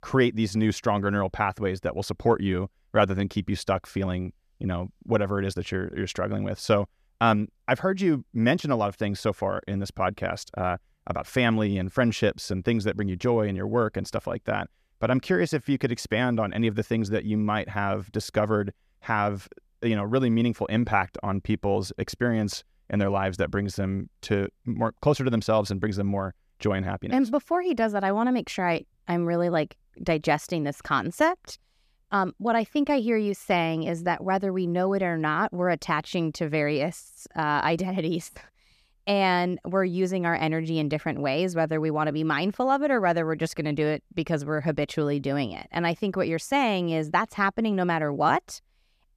create these new stronger neural pathways that will support you rather than keep you stuck feeling you know whatever it is that you're, you're struggling with so um, i've heard you mention a lot of things so far in this podcast uh, about family and friendships and things that bring you joy in your work and stuff like that but i'm curious if you could expand on any of the things that you might have discovered have you know really meaningful impact on people's experience in their lives that brings them to more closer to themselves and brings them more join and happiness and before he does that i want to make sure i i'm really like digesting this concept um, what i think i hear you saying is that whether we know it or not we're attaching to various uh, identities and we're using our energy in different ways whether we want to be mindful of it or whether we're just going to do it because we're habitually doing it and i think what you're saying is that's happening no matter what